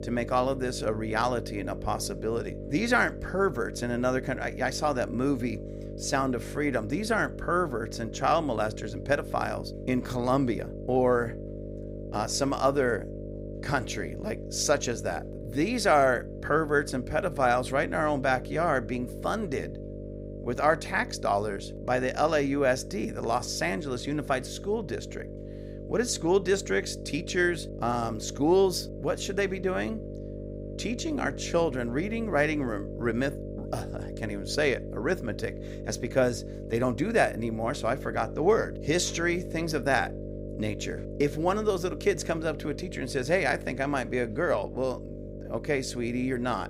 to make all of this a reality and a possibility these aren't perverts in another country i, I saw that movie sound of freedom these aren't perverts and child molesters and pedophiles in colombia or uh, some other Country like such as that. These are perverts and pedophiles right in our own backyard being funded with our tax dollars by the LAUSD, the Los Angeles Unified School District. What is school districts, teachers, um, schools, what should they be doing? Teaching our children reading, writing, remith, uh, I can't even say it, arithmetic. That's because they don't do that anymore, so I forgot the word. History, things of that. Nature. If one of those little kids comes up to a teacher and says, Hey, I think I might be a girl. Well, okay, sweetie, you're not.